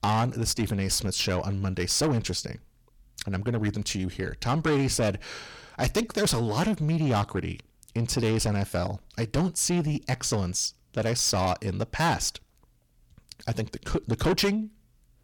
on the Stephen A. Smith show on Monday so interesting. And I'm going to read them to you here. Tom Brady said, I think there's a lot of mediocrity in today's NFL. I don't see the excellence that I saw in the past. I think the, co- the coaching